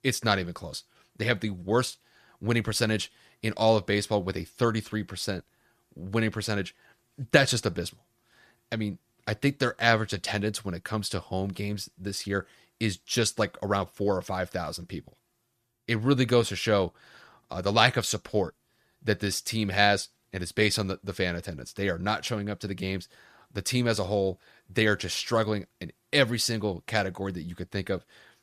It's not even close they have the worst winning percentage in all of baseball with a 33% winning percentage that's just abysmal i mean i think their average attendance when it comes to home games this year is just like around 4 or 5000 people it really goes to show uh, the lack of support that this team has and it's based on the, the fan attendance they are not showing up to the games the team as a whole they're just struggling in every single category that you could think of